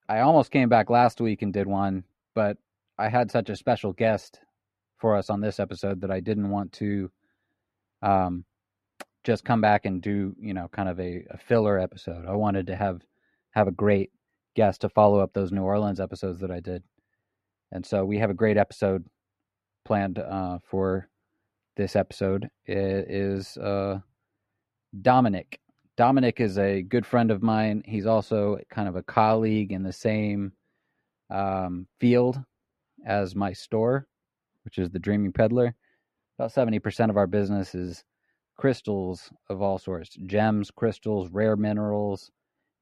I almost came back last week and did one, but I had such a special guest for us on this episode that I didn't want to um, just come back and do you know kind of a, a filler episode. I wanted to have have a great guest to follow up those New Orleans episodes that I did and so we have a great episode planned uh, for this episode it is uh, Dominic dominic is a good friend of mine he's also kind of a colleague in the same um, field as my store which is the dreaming peddler about 70% of our business is crystals of all sorts gems crystals rare minerals